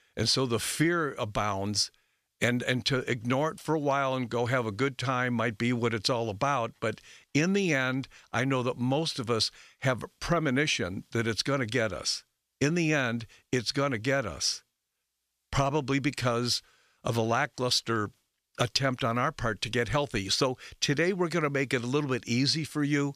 and so the fear abounds and and to ignore it for a while and go have a good time might be what it's all about but in the end i know that most of us have a premonition that it's going to get us in the end it's going to get us probably because of a lackluster attempt on our part to get healthy so today we're going to make it a little bit easy for you